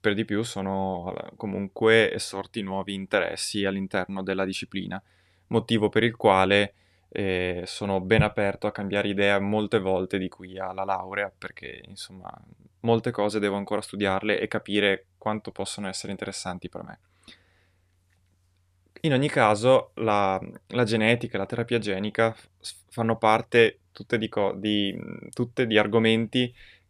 per di più sono comunque sorti nuovi interessi all'interno della disciplina. Motivo per il quale eh, sono ben aperto a cambiare idea molte volte di qui alla laurea, perché insomma molte cose devo ancora studiarle e capire quanto possono essere interessanti per me. In ogni caso, la, la genetica e la terapia genica fanno parte tutte di, co- di tutti gli argomenti